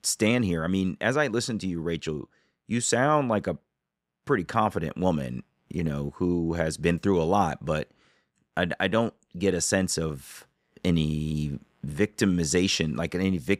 stand here. I mean, as I listen to you, Rachel, you sound like a pretty confident woman, you know, who has been through a lot, but I, I don't get a sense of any victimization, like in any